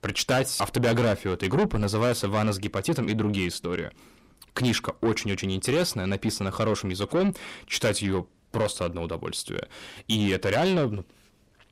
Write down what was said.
прочитать автобиографию этой группы, называется «Вана с гепатитом и другие истории». Книжка очень-очень интересная, написана хорошим языком, читать ее просто одно удовольствие. И это реально